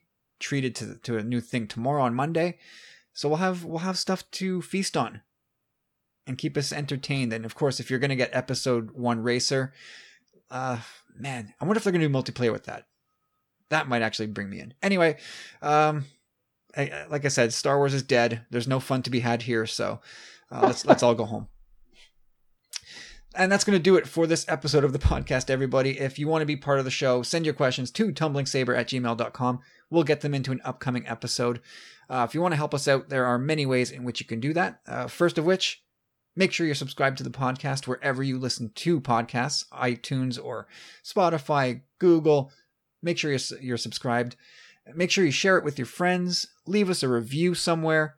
treated to, to a new thing tomorrow on Monday. So we'll have we'll have stuff to feast on and keep us entertained. And of course, if you're going to get Episode One Racer, uh Man, I wonder if they're gonna do multiplayer with that. That might actually bring me in. Anyway, um, I, like I said, Star Wars is dead. There's no fun to be had here, so uh, let's let's all go home. And that's gonna do it for this episode of the podcast, everybody. If you want to be part of the show, send your questions to tumblingsaber at gmail.com We'll get them into an upcoming episode. Uh, if you want to help us out, there are many ways in which you can do that. Uh, first of which. Make sure you're subscribed to the podcast wherever you listen to podcasts iTunes or Spotify, Google. Make sure you're, you're subscribed. Make sure you share it with your friends. Leave us a review somewhere.